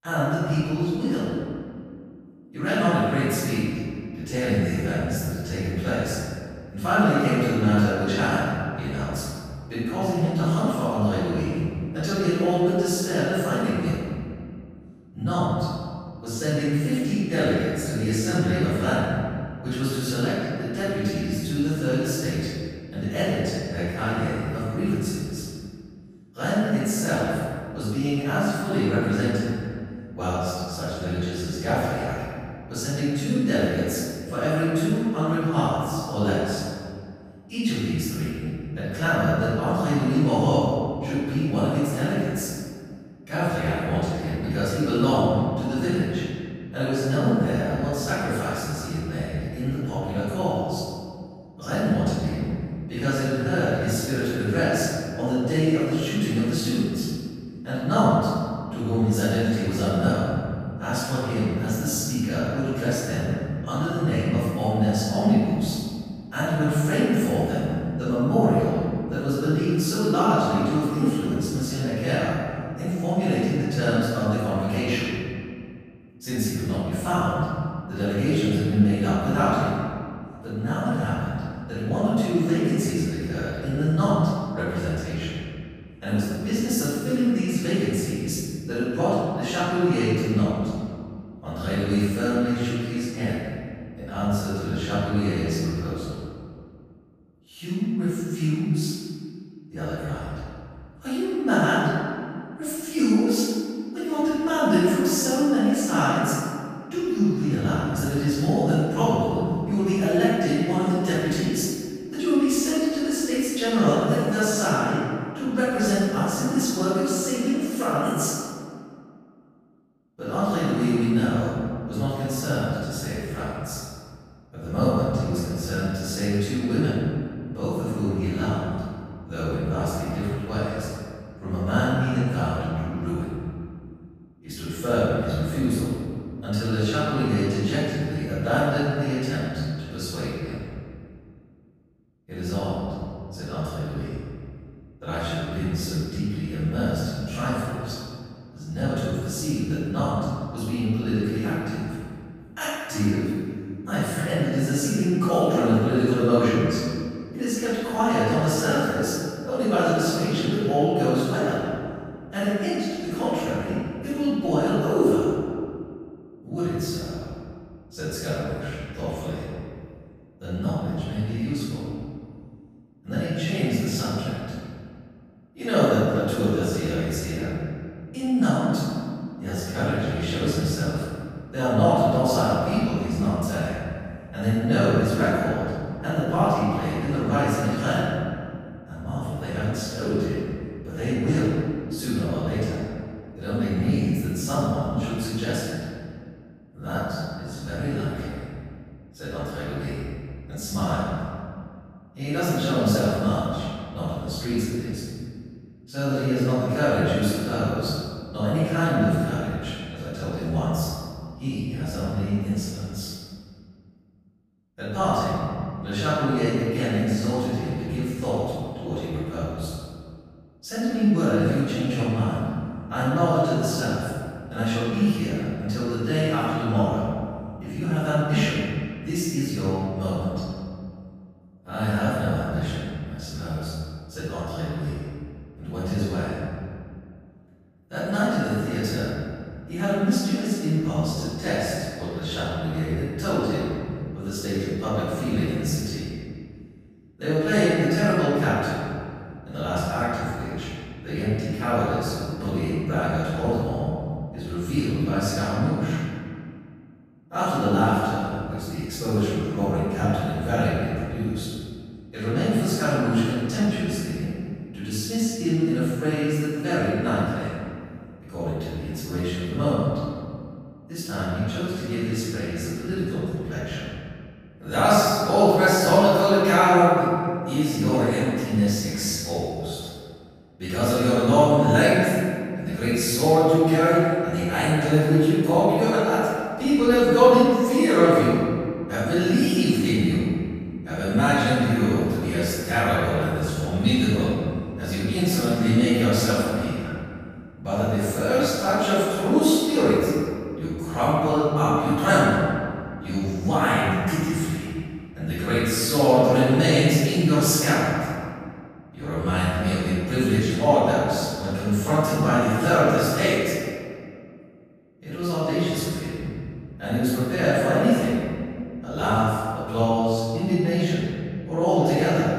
and the people's will He ran on at great speed detailing the events that had taken place and finally came to the matter which had he announced been causing him to hunt for Andre Louis until he had all but despaired of finding him. Nantes was sending fifty delegates to the assembly of Rennes, which was to select the deputies to the Third Estate and edit their cahiers of grievances. Rennes itself was being as fully represented, whilst such villages as Gavriac were sending two delegates for every two hundred hearths or less. Each of these three had clamoured that Andre Louis Moreau. Should be one of its delegates. Gavriac wanted him because he belonged to the village, and it was known there what sacrifices he had made in the popular cause. Rennes wanted him because it had heard his spirited address on the day of the shooting of the students, and Nantes, to whom his identity was unknown, asked for him as the speaker who had addressed them under the name of Omnes Omnibus, and who had framed for them the memorial. That was believed so largely to have influenced Monsieur Necker in formulating the terms of the convocation. Since he could not be found, the delegations had been made up without him. But now it happened that one or two vacancies had occurred in the Nantes representation, and it was the business of filling these vacancies that had brought Le Chapelier to Nantes. Andre Louis firmly shook his head in answer to Le Chapelier's proposal. You refuse? the other cried. Are you mad? Refuse? when you are demanded from so many sides? Do you realize that it is more than probable you will be elected one of the deputies, that you will be sent to the States General at Versailles to represent us in this work of saving France? But Andre Louis, we know, was not concerned to save France. At the moment, he was concerned to save two women. Both of whom he loved, though in vastly different ways, from a man he had vowed to ruin. He stood firm in his refusal, until Le Chapelier dejectedly abandoned the attempt to persuade him. It is odd," said Andre Louis, "that I should have been so deeply immersed in trifles as never to have perceived that Nantes was being politically active. Active, my friend, it is a seething cauldron of political emotions. It is kept quiet on the surface only by the persuasion that all goes well. At a hint to the contrary, it will boil over. Would it so? Said Scaramouche thoughtfully. The knowledge may be useful. And then he changed the subject. You know that Latour d'Azir is here. In Nantes, he has courage if he shows himself. They are not a docile people these Nantes, and they know his record and the party played in the rising at Rennes. I marvel they haven't stoned him, but they will, sooner or later. It only needs that someone should suggest it. That is very likely, said André-Louis, and smiled. He doesn't show himself much, not in the streets at least, so that he has not the courage you suppose, nor any kind of courage, as I told him once. He has only insolence. At parting, Le Chapelier again exhorted him to give thought to what he proposed. Send me word if you change your mind. I am lodged at the Cerf, and I shall be here until the day after to morrow. If you have ambition, this is your moment. I have no ambition, I suppose, said Andre Louis, and went his way. That night at the theater, he had a mischievous impulse to test what Le Chapelier had told him of the state of public feeling in the city. They were playing the terrible captain, in the last act of which the empty cowardice of the bullying braggart Rodemont is revealed by Scaramouche. After the laughter which the exposure of the roaring captain invariably produced, it remained for Scaramouche contemptuously to dismiss him in a phrase that varied nightly, according to the inspiration of the moment. This time he chose to give his phrase a political complexion. Thus, O Coward, is your emptiness exposed. Because of your long length, and the great sword you carry, and the angle at which you cock your hat, people have gone in fear of you, have believed in you, have imagined you to be as terrible and as formidable as you insolently make yourself appear. But at the first touch of true spirit, you crumple up, you tremble. You whine pitifully, and the great sword remains in your scabbard. You remind me of the privileged orders when confronted by the third estate. It was audacious of him, and he was prepared for anything- a laugh, applause, indignation, or altogether.